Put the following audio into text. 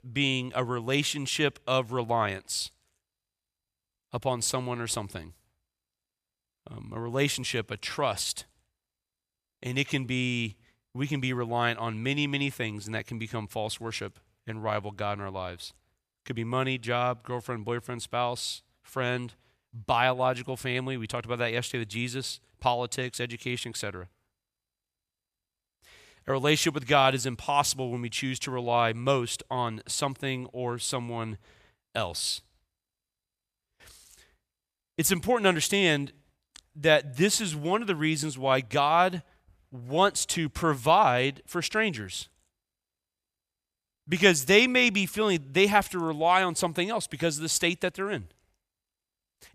being a relationship of reliance upon someone or something, um, a relationship, a trust, and it can be we can be reliant on many many things, and that can become false worship and rival God in our lives. It could be money, job, girlfriend, boyfriend, spouse, friend. Biological family. We talked about that yesterday with Jesus, politics, education, etc. A relationship with God is impossible when we choose to rely most on something or someone else. It's important to understand that this is one of the reasons why God wants to provide for strangers because they may be feeling they have to rely on something else because of the state that they're in